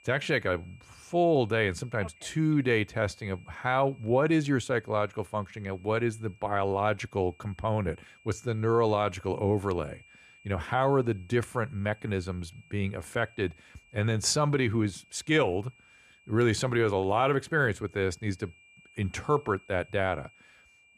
it's actually like a full day and sometimes okay. two day testing of how what is your psychological functioning and what is the biological component what's the neurological overlay you know how are the different mechanisms being affected and then somebody who is skilled really somebody who has a lot of experience with this needs to interpret that data